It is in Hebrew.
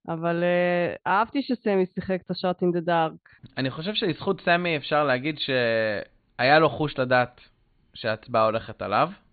אבל אה... Uh, אהבתי שסמי שיחק את השאט אין דה דארק. אני חושב שלזכות סמי אפשר להגיד שהיה לו חוש לדעת שההצבעה הולכת עליו.